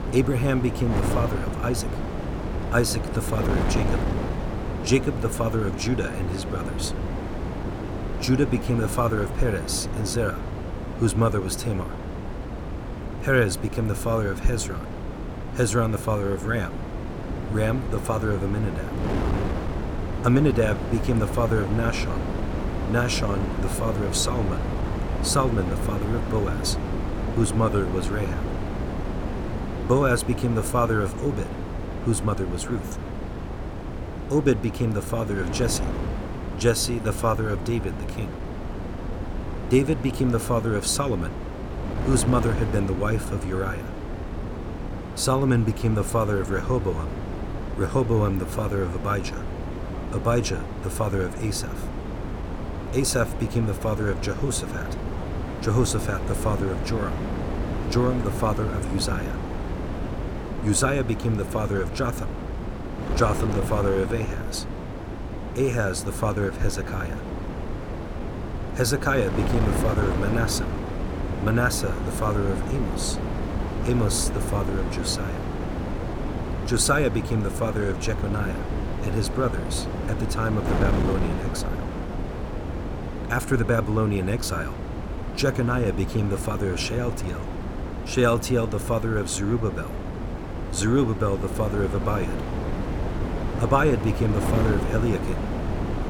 Abraham became the father of Isaac, Isaac the father of Jacob, Jacob the father of Judah and his brothers. Judah became the father of Perez and Zerah, whose mother was Tamar. Perez became the father of Hezron, Hezron the father of Ram, Ram the father of Amminadab. Amminadab became the father of Nashon, Nashon the father of Solomon, Solomon the father of Boaz, whose mother was Rahab. Boaz became the father of Obed, whose mother was Ruth. Obed became the father of Jesse, Jesse the father of David the king. David became the father of Solomon, whose mother had been the wife of Uriah. Solomon became the father of Rehoboam, Rehoboam the father of Abijah, Abijah the father of Asaph. Asaph became the father of Jehoshaphat, Jehoshaphat the father of Joram, Joram the father of Uzziah. Uzziah became the father of Jotham, Jotham the father of Ahaz, Ahaz the father of Hezekiah. Hezekiah became the father of Manasseh, Manasseh the father of Amos, Amos the father of Josiah. Josiah became the father of Jeconiah and his brothers at the time of the Babylonian exile. After the Babylonian exile, Jeconiah became the father of Shealtiel, Shealtiel the father of Zerubbabel. Zerubbabel, the father of Abiad. Abiad became the father of Eliakim,